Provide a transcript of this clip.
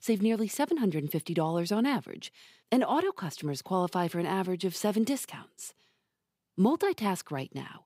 save nearly $750 on average, and auto customers qualify for an average of seven discounts. Multitask right now.